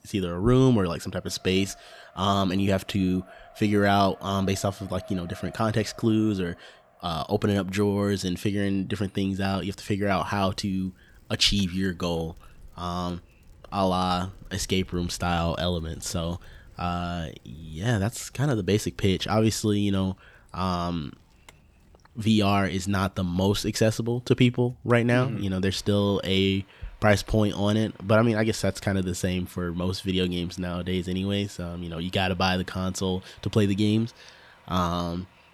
either a room or like some type of space. Um, and you have to figure out um, based off of like you know different context clues or uh opening up drawers and figuring different things out you have to figure out how to achieve your goal um a la escape room style elements so uh yeah that's kind of the basic pitch obviously you know um vr is not the most accessible to people right now mm. you know there's still a price point on it but i mean i guess that's kind of the same for most video games nowadays Anyways, so um, you know you got to buy the console to play the games um